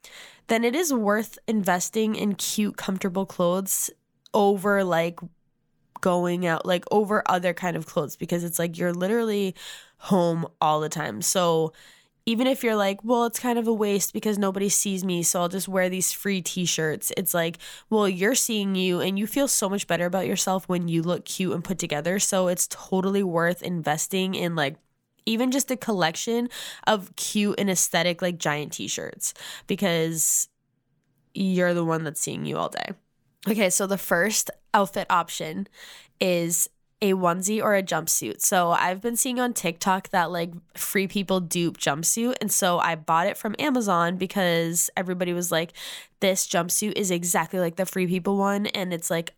then it is worth investing in cute comfortable clothes over like going out, like over other kind of clothes because it's like you're literally home all the time. So even if you're like, well, it's kind of a waste because nobody sees me, so I'll just wear these free t shirts. It's like, well, you're seeing you, and you feel so much better about yourself when you look cute and put together. So it's totally worth investing in, like, even just a collection of cute and aesthetic, like, giant t shirts because you're the one that's seeing you all day. Okay, so the first outfit option is a onesie or a jumpsuit. So, I've been seeing on TikTok that like Free People dupe jumpsuit and so I bought it from Amazon because everybody was like this jumpsuit is exactly like the Free People one and it's like